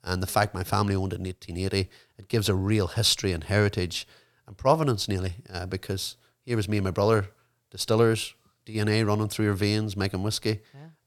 and the fact my family owned it in eighteen eighty, it gives a real history and heritage, and provenance nearly, uh, because here was me and my brother, distillers, DNA running through your veins, making whiskey,